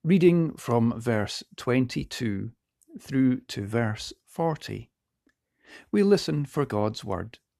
reading from verse 22 through to verse 40. We listen for God's Word.